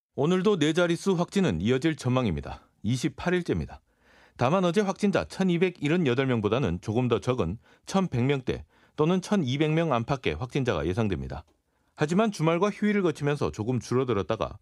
오늘도 4자릿수 네 확진은 이어질 전망입니다. 28일째입니다. 다만 어제 확진자 1,278명보다는 조금 더 적은 1,100명대 또는 1,200명 안팎의 확진자가 예상됩니다. 하지만 주말과 휴일을 거치면서 조금 줄어들었다가